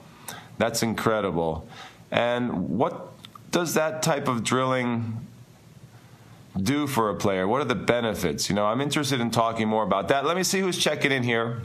That's incredible. And what does that type of drilling do for a player? What are the benefits? You know, I'm interested in talking more about that. Let me see who's checking in here